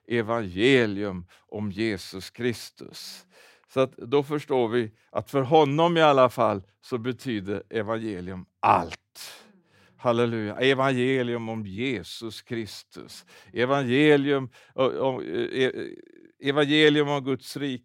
evangelium om Jesus Kristus. Så att Då förstår vi att för honom i alla fall, så betyder evangelium allt. Halleluja. Evangelium om Jesus Kristus. Evangelium, evangelium om Guds